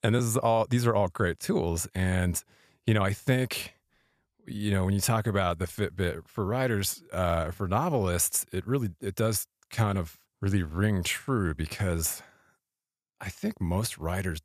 and this is all, these are all great tools. And, you know, I think you know, when you talk about the Fitbit for writers, uh, for novelists, it really it does kind of really ring true because I think most writers